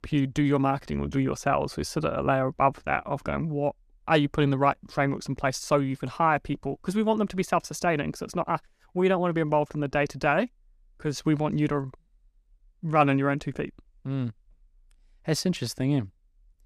you do your marketing or do your sales. We're sort of a layer above that of going, "What are you putting the right frameworks in place so you can hire people?" Because we want them to be self-sustaining. Because so it's not. Uh, we don't want to be involved in the day-to-day, because we want you to run on your own two feet. Hmm. That's interesting. Yeah.